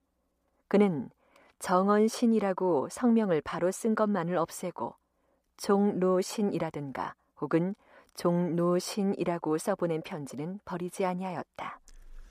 그는 정원신이라고 성명을 바로 쓴 것만을 없애고 종로신이라든가 혹은 종로신이라고 써보낸 편지는 버리지 아니하였다.